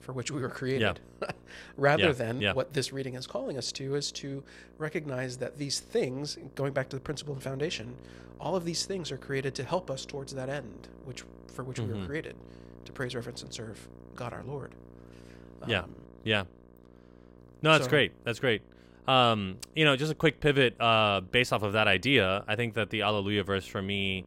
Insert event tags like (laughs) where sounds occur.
for which we were created, yeah. (laughs) rather yeah. than yeah. what this reading is calling us to, is to recognize that these things, going back to the principle and foundation, all of these things are created to help us towards that end, which for which mm-hmm. we were created, to praise, reverence, and serve God, our Lord. Um, yeah, yeah. No, that's so, great. That's great. Um, you know just a quick pivot uh based off of that idea i think that the alleluia verse for me